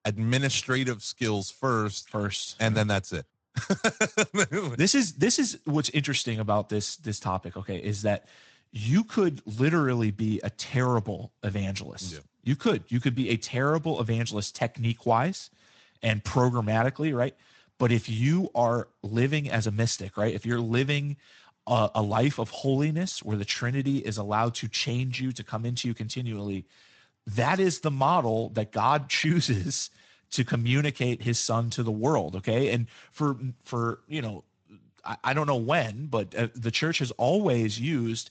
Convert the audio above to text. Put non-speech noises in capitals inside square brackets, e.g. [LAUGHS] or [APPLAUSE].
administrative skills first, first, and yeah. then that's it. [LAUGHS] this is this is what's interesting about this this topic, okay, is that you could literally be a terrible evangelist. Yeah. You could you could be a terrible evangelist technique wise and programmatically right, but if you are living as a mystic right, if you're living a, a life of holiness where the Trinity is allowed to change you to come into you continually, that is the model that God chooses to communicate His Son to the world. Okay, and for for you know I, I don't know when, but uh, the church has always used.